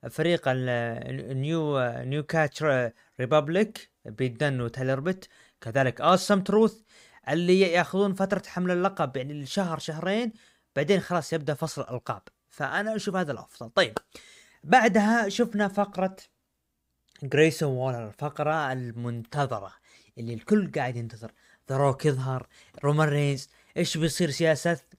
فريق النيو نيو كاتش ريبابليك كذلك اسم awesome تروث اللي ياخذون فتره حمل اللقب يعني شهر شهرين بعدين خلاص يبدا فصل القاب فانا اشوف هذا الافضل طيب بعدها شفنا فقره جريسون وولر الفقره المنتظره اللي الكل قاعد ينتظر ذروك يظهر رومان رينز ايش بيصير سياسه